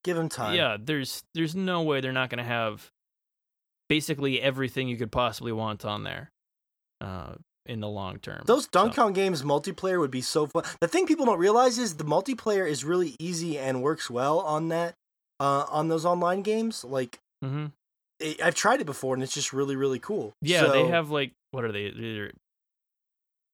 give them time. Yeah, there's there's no way they're not gonna have basically everything you could possibly want on there uh, in the long term. Those Dunk Kong so. games multiplayer would be so fun. The thing people don't realize is the multiplayer is really easy and works well on that uh, on those online games. Like, mm-hmm. it, I've tried it before, and it's just really really cool. Yeah, so... they have like what are they? They're,